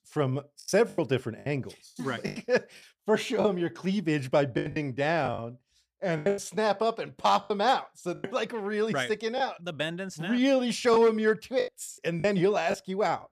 from several different angles. Right. like, first, show him your cleavage by bending down. And then snap up and pop them out, so they're like really right. sticking out. The bend and snap, really show them your twits, and then he'll ask you out.